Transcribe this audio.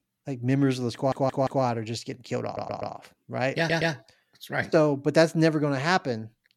Like members of the squad are just getting killed off, right? Yeah, that's right. So, but that's never gonna happen